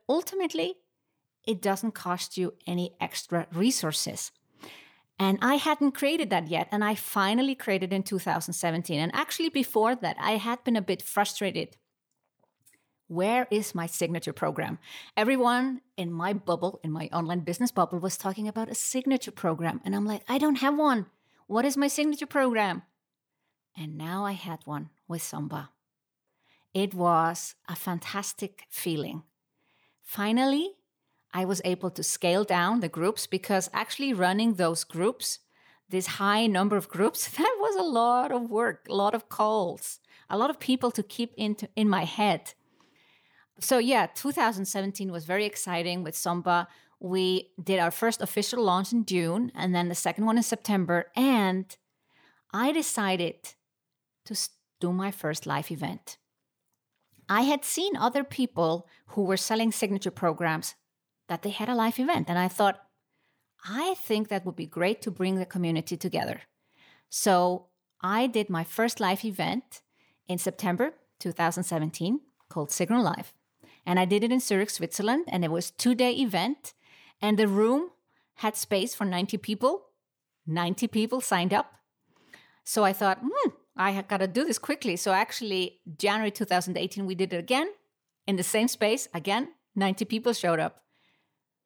ultimately, it doesn't cost you any extra resources and i hadn't created that yet and i finally created it in 2017 and actually before that i had been a bit frustrated where is my signature program everyone in my bubble in my online business bubble was talking about a signature program and i'm like i don't have one what is my signature program and now i had one with samba it was a fantastic feeling finally I was able to scale down the groups because actually running those groups, this high number of groups, that was a lot of work, a lot of calls, a lot of people to keep in my head. So, yeah, 2017 was very exciting with Samba. We did our first official launch in June and then the second one in September. And I decided to do my first live event. I had seen other people who were selling signature programs that they had a live event and i thought i think that would be great to bring the community together so i did my first live event in september 2017 called signal live and i did it in zurich switzerland and it was a two-day event and the room had space for 90 people 90 people signed up so i thought hmm i gotta do this quickly so actually january 2018 we did it again in the same space again 90 people showed up